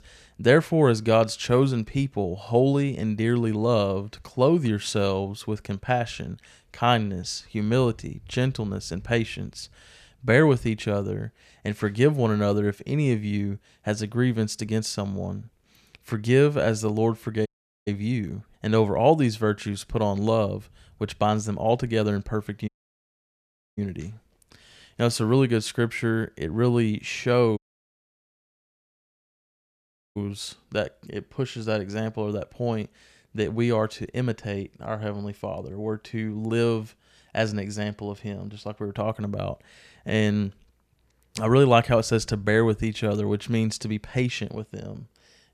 Therefore as God's chosen people holy and dearly loved clothe yourselves with compassion kindness humility gentleness and patience bear with each other and forgive one another if any of you has a grievance against someone forgive as the Lord forgave you and over all these virtues put on love which binds them all together in perfect unity now, it's a really good scripture. It really shows that it pushes that example or that point that we are to imitate our Heavenly Father. We're to live as an example of Him, just like we were talking about. And I really like how it says to bear with each other, which means to be patient with them.